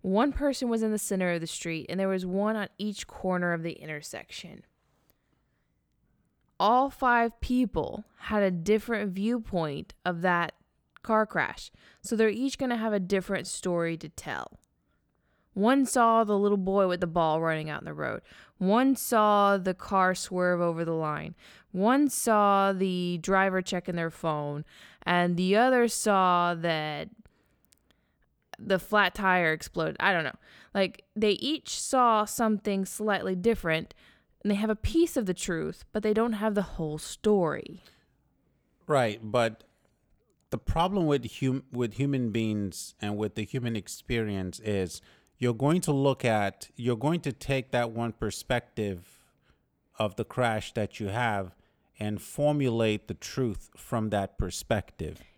One person was in the center of the street and there was one on each corner of the intersection. All five people had a different viewpoint of that. Car crash. So they're each going to have a different story to tell. One saw the little boy with the ball running out in the road. One saw the car swerve over the line. One saw the driver checking their phone. And the other saw that the flat tire exploded. I don't know. Like they each saw something slightly different and they have a piece of the truth, but they don't have the whole story. Right. But the problem with hum- with human beings and with the human experience is you're going to look at you're going to take that one perspective of the crash that you have and formulate the truth from that perspective